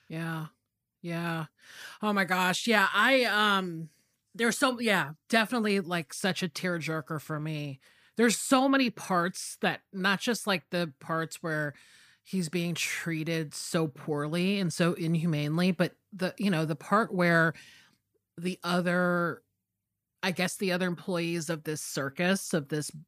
Yeah. Yeah. Oh my gosh. Yeah. I, um, there's so, yeah. Definitely like such a tearjerker for me. There's so many parts that not just like the parts where he's being treated so poorly and so inhumanely, but the, you know, the part where the other, I guess the other employees of this circus, of this,